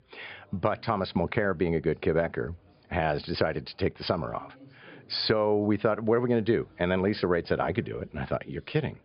But Thomas Mulcair, being a good Quebecer, has decided to take the summer off. So we thought, what are we going to do? And then Lisa Wright said, I could do it. And I thought, you're kidding.